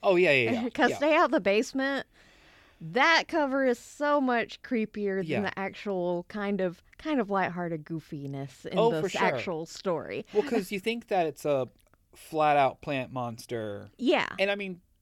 Oh, yeah, Because yeah, yeah. yeah. stay out the basement. That cover is so much creepier than yeah. the actual kind of kind of lighthearted goofiness in oh, this for sure. actual story. Well, because you think that it's a flat-out plant monster. Yeah. And I mean,